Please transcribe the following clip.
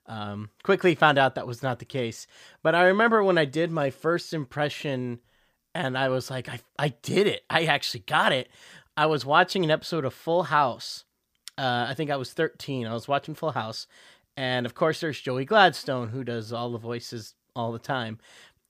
um, quickly found out that was not the case, but I remember when I did my first impression, and I was like, I I did it, I actually got it. I was watching an episode of Full House. Uh, I think I was thirteen. I was watching Full House, and of course there's Joey Gladstone who does all the voices all the time.